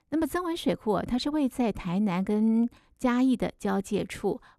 那么，曾文水库啊，它是位在台南跟嘉义的交界处